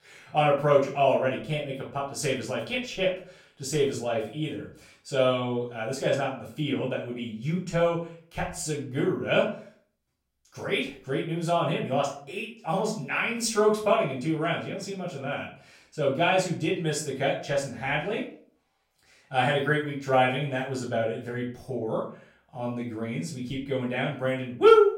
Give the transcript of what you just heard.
on approach already. Can't make a putt to save his life. Can't chip to save his life either. So uh, this guy's not in the field. That would be Yuto Katsugura great great news on him he lost eight almost nine strokes putting in two rounds you don't see much of that so guys who did miss the cut Chesson Hadley uh, had a great week driving and that was about it very poor on the greens we keep going down Brandon Woo